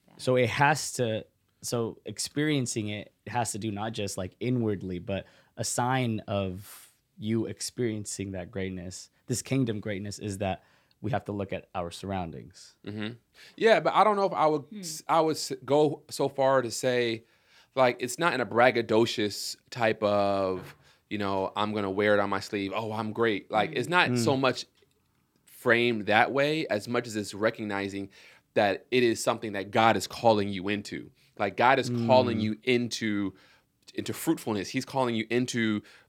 so it has to so experiencing it has to do not just like inwardly but a sign of you experiencing that greatness this kingdom greatness is that we have to look at our surroundings mm-hmm. yeah but i don't know if i would mm. i would go so far to say like it's not in a braggadocious type of you know i'm gonna wear it on my sleeve oh i'm great like it's not mm. so much framed that way as much as it's recognizing that it is something that God is calling you into, like God is mm. calling you into, into fruitfulness. He's calling you into